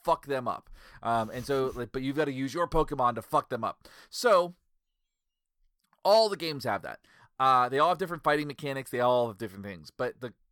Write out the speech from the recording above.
fuck them up um, and so but you've got to use your pokemon to fuck them up so all the games have that uh, they all have different fighting mechanics they all have different things but the